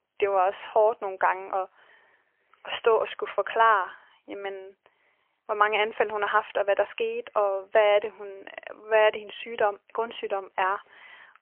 det var også hårdt nogle gange at, at stå og skulle forklare, jamen, hvor mange anfald hun har haft, og hvad der skete, og hvad er det, hun, hvad er det hendes sygdom, grundsygdom er.